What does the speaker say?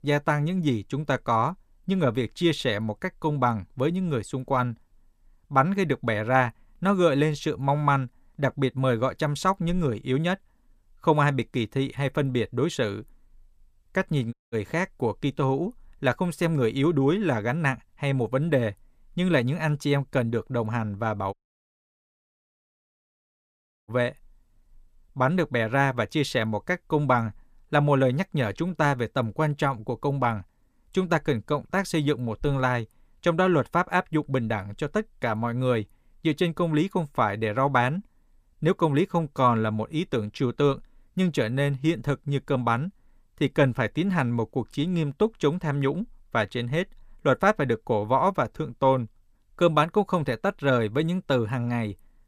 gia tăng những gì chúng ta có, nhưng ở việc chia sẻ một cách công bằng với những người xung quanh. Bánh gây được bẻ ra, nó gợi lên sự mong manh, đặc biệt mời gọi chăm sóc những người yếu nhất. Không ai bị kỳ thị hay phân biệt đối xử. Cách nhìn người khác của Kitô Hữu là không xem người yếu đuối là gánh nặng hay một vấn đề, nhưng là những anh chị em cần được đồng hành và bảo vệ. Bán được bẻ ra và chia sẻ một cách công bằng là một lời nhắc nhở chúng ta về tầm quan trọng của công bằng. Chúng ta cần cộng tác xây dựng một tương lai, trong đó luật pháp áp dụng bình đẳng cho tất cả mọi người, dựa trên công lý không phải để rau bán. Nếu công lý không còn là một ý tưởng trừu tượng, nhưng trở nên hiện thực như cơm bánh, thì cần phải tiến hành một cuộc chiến nghiêm túc chống tham nhũng và trên hết luật pháp phải được cổ võ và thượng tôn. Cơm bán cũng không thể tách rời với những từ hàng ngày.